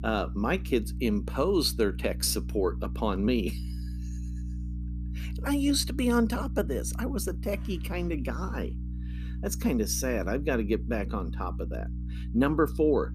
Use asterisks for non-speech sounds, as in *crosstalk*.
uh, my kids impose their tech support upon me *laughs* i used to be on top of this i was a techie kind of guy that's kind of sad i've got to get back on top of that number four